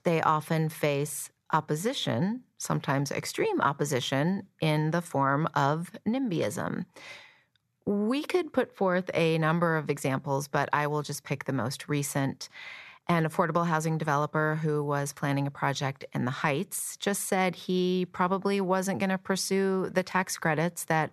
they often face opposition. Sometimes extreme opposition in the form of NIMBYism. We could put forth a number of examples, but I will just pick the most recent. An affordable housing developer who was planning a project in the Heights just said he probably wasn't going to pursue the tax credits that